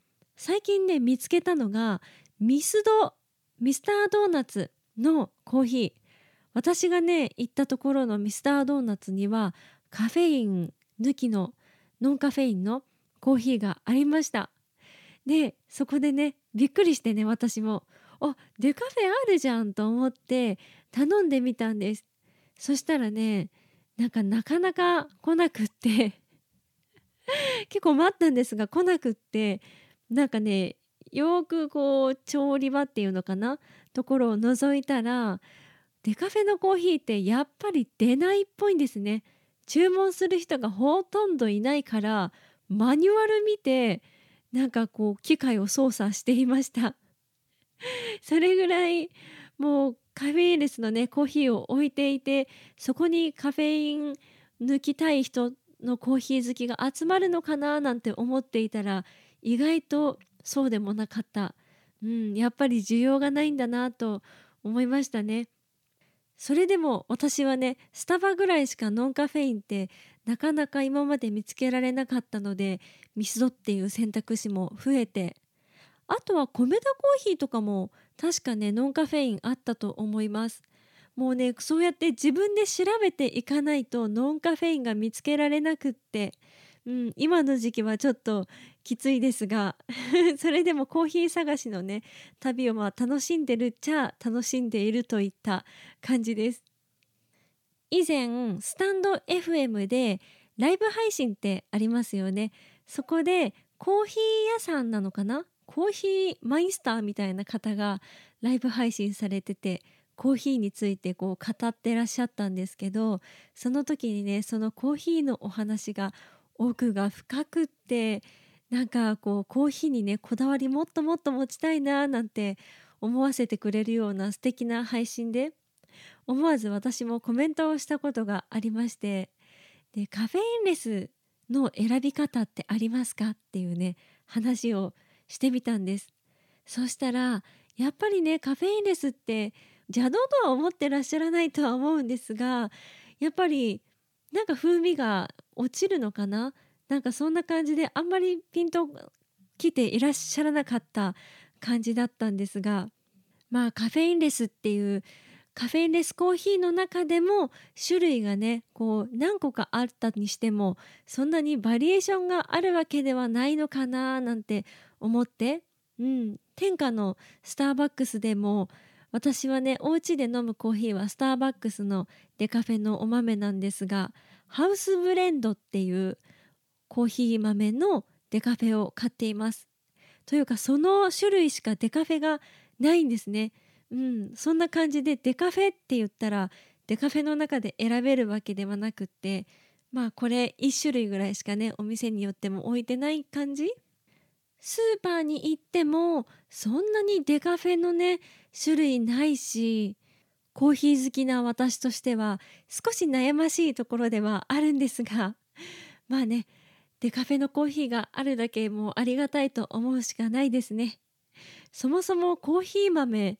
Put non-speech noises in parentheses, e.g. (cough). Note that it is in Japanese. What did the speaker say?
最近ね見つけたのがミミスドミスドドターーーーナツのコーヒー私がね行ったところのミスタードーナツにはカフェイン抜きのノンカフェインのコーヒーがありました。でそこでねびっくりしてね私も「あデュカフェあるじゃん」と思って頼んでみたんです。そしたらねななかなかなか来なくって結構待ったんですが来なくってなんかねよくこう調理場っていうのかなところを覗いたらデカフェのコーヒーってやっぱり出ないっぽいんですね注文する人がほとんどいないからマニュアル見てなんかこう機械を操作していました (laughs) それぐらいもうカフェインレスのねコーヒーを置いていてそこにカフェイン抜きたい人のコーヒーヒ好きが集まるのかなぁなんて思っていたら意外とそうでもなかった、うん、やっぱり需要がなないいんだなぁと思いましたねそれでも私はねスタバぐらいしかノンカフェインってなかなか今まで見つけられなかったのでミスドっていう選択肢も増えてあとは米田コーヒーとかも確かねノンカフェインあったと思います。もうねそうやって自分で調べていかないとノンカフェインが見つけられなくって、うん、今の時期はちょっときついですが (laughs) それでもコーヒー探しのね旅をまあ楽しんでるっちゃ楽しんでいるといった感じです以前スタンド FM でライブ配信ってありますよねそこでコーヒー屋さんなのかなコーヒーマイスターみたいな方がライブ配信されててコーヒーヒについてて語ってらっっらしゃったんですけどその時にねそのコーヒーのお話が奥が深くってなんかこうコーヒーにねこだわりもっともっと持ちたいななんて思わせてくれるような素敵な配信で思わず私もコメントをしたことがありまして「でカフェインレスの選び方ってありますか?」っていうね話をしてみたんです。そしたらやっっぱりねカフェインレスってととはは思思っってららしゃらないとは思うんですがやっぱりなんか風味が落ちるのかななんかそんな感じであんまりピンときていらっしゃらなかった感じだったんですがまあカフェインレスっていうカフェインレスコーヒーの中でも種類がねこう何個かあったにしてもそんなにバリエーションがあるわけではないのかななんて思って、うん、天下のスターバックスでも。私はねお家で飲むコーヒーはスターバックスのデカフェのお豆なんですがハウスブレンドっていうコーヒー豆のデカフェを買っていますというかその種類しかデカフェがないんですね、うん、そんな感じでデカフェって言ったらデカフェの中で選べるわけではなくってまあこれ1種類ぐらいしかねお店によっても置いてない感じスーパーに行ってもそんなにデカフェのね種類ないしコーヒー好きな私としては少し悩ましいところではあるんですがまあねそもそもコーヒー豆